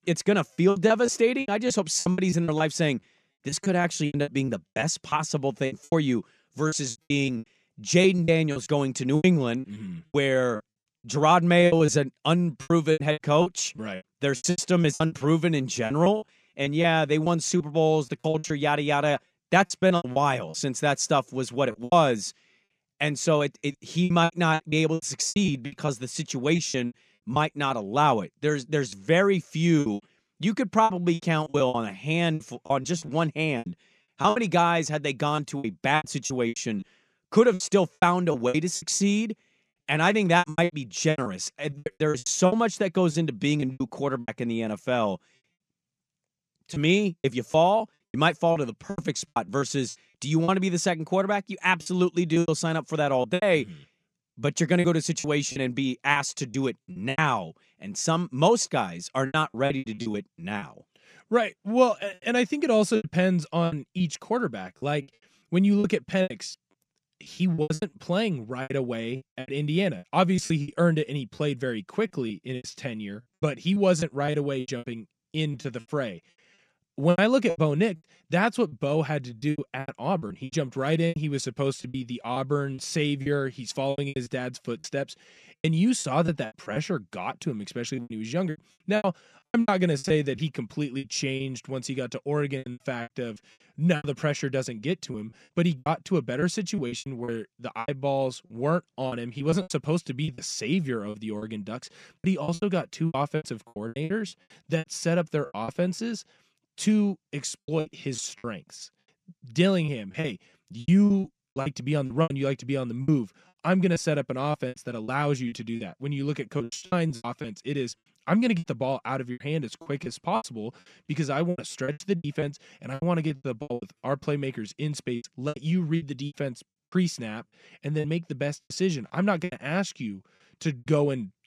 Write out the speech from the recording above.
it's gonna feel devastating. I just hope somebody's in their life saying, This could actually end up being the best possible thing for you versus being Jaden Daniels going to New England mm-hmm. where Gerard Mayo is an unproven head coach. Right. Their system is unproven in general. And yeah, they won Super Bowls. The culture, yada yada. That's been a while since that stuff was what it was. And so, it, it he might not be able to succeed because the situation might not allow it. There's, there's very few. You could probably count will on a hand on just one hand. How many guys had they gone to a bad situation could have still found a way to succeed? And I think that might be generous. there, there is so much that goes into being a new quarterback in the NFL. To me, if you fall, you might fall to the perfect spot versus do you want to be the second quarterback? You absolutely do, they'll sign up for that all day. Mm-hmm. But you're going to go to a situation and be asked to do it now, and some most guys are not ready to do it now. Right. Well, and I think it also depends on each quarterback. Like when you look at Pennix, he wasn't playing right away at Indiana. Obviously, he earned it and he played very quickly in his tenure, but he wasn't right away jumping into the fray when i look at bo nix, that's what bo had to do at auburn. he jumped right in. he was supposed to be the auburn savior. he's following in his dad's footsteps. and you saw that that pressure got to him, especially when he was younger. now, i'm not going to say that he completely changed once he got to oregon in the fact of, now the pressure doesn't get to him, but he got to a better situation where the eyeballs weren't on him. he wasn't supposed to be the savior of the oregon ducks, but he also got two offensive coordinators that set up their offenses. To exploit his strengths, Dillingham, hey, you like to be on the run, you like to be on the move. I'm going to set up an offense that allows you to do that. When you look at Coach Stein's offense, it is I'm going to get the ball out of your hand as quick as possible because I want to stretch the defense and I want to get the ball with our playmakers in space, let you read the defense pre snap and then make the best decision. I'm not going to ask you to go and